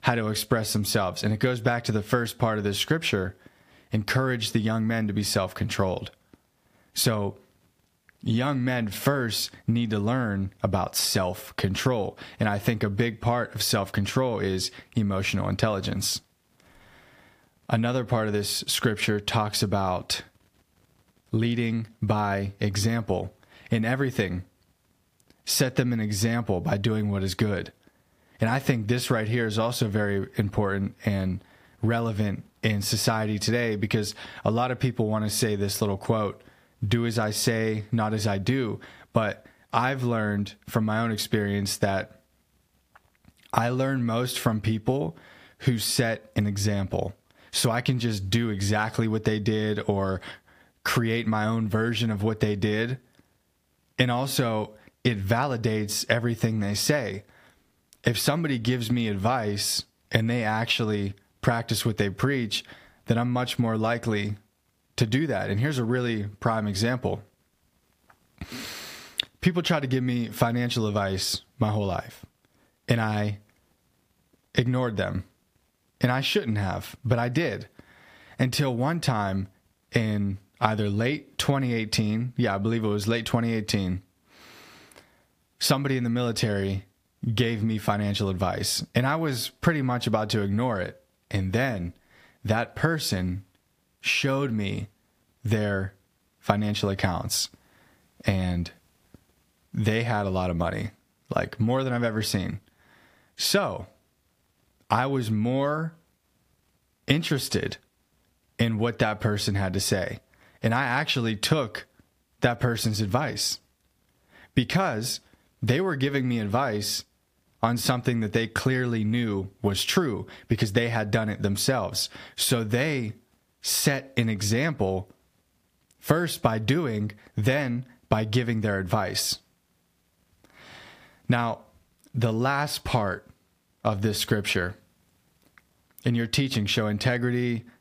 how to express themselves. And it goes back to the first part of the scripture, encourage the young men to be self-controlled. So Young men first need to learn about self control. And I think a big part of self control is emotional intelligence. Another part of this scripture talks about leading by example in everything. Set them an example by doing what is good. And I think this right here is also very important and relevant in society today because a lot of people want to say this little quote. Do as I say, not as I do. But I've learned from my own experience that I learn most from people who set an example. So I can just do exactly what they did or create my own version of what they did. And also, it validates everything they say. If somebody gives me advice and they actually practice what they preach, then I'm much more likely. To do that. And here's a really prime example. People tried to give me financial advice my whole life, and I ignored them. And I shouldn't have, but I did until one time in either late 2018, yeah, I believe it was late 2018, somebody in the military gave me financial advice, and I was pretty much about to ignore it. And then that person showed me. Their financial accounts, and they had a lot of money like more than I've ever seen. So I was more interested in what that person had to say. And I actually took that person's advice because they were giving me advice on something that they clearly knew was true because they had done it themselves. So they set an example. First, by doing, then by giving their advice. Now, the last part of this scripture in your teaching show integrity,